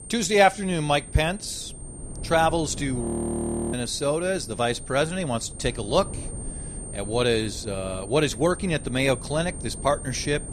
Tuesday afternoon, Mike Pence travels to Minnesota, as the vice president. He wants to take a look at what is uh, what is working at the Mayo Clinic. This partnership.